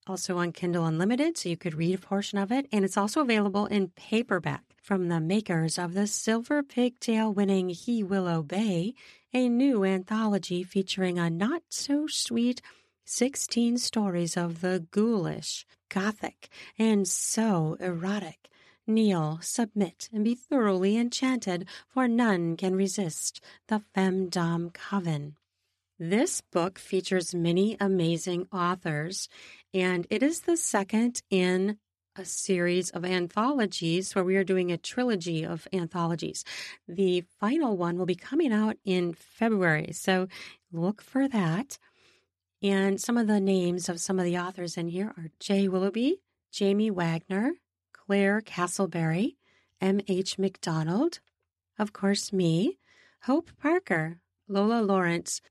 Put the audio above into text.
also on Kindle Unlimited, so you could read a portion of it, and it's also available in paperback from the makers of the silver pigtail winning He Will Obey, a new anthology featuring a not so sweet sixteen stories of the ghoulish, gothic, and so erotic. Kneel, submit, and be thoroughly enchanted, for none can resist the femdom coven. This book features many amazing authors, and it is the second in a series of anthologies where we are doing a trilogy of anthologies. The final one will be coming out in February, so look for that. And some of the names of some of the authors in here are Jay Willoughby, Jamie Wagner, Claire Castleberry, M.H. McDonald, of course, me, Hope Parker, Lola Lawrence.